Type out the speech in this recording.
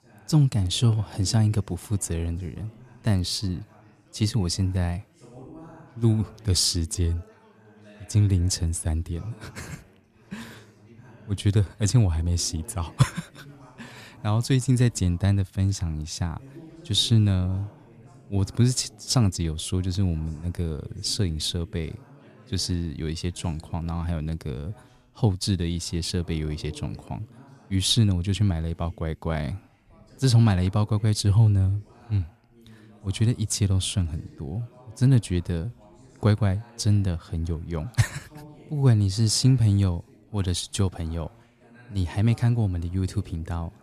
种感受很像一个不负责任的人，但是其实我现在录的时间已经凌晨三点了。我觉得，而且我还没洗澡。然后最近再简单的分享一下，就是呢。我不是上集有说，就是我们那个摄影设备就是有一些状况，然后还有那个后置的一些设备有一些状况。于是呢，我就去买了一包乖乖。自从买了一包乖乖之后呢，嗯，我觉得一切都顺很多。我真的觉得乖乖真的很有用。不管你是新朋友或者是旧朋友，你还没看过我们的 YouTube 频道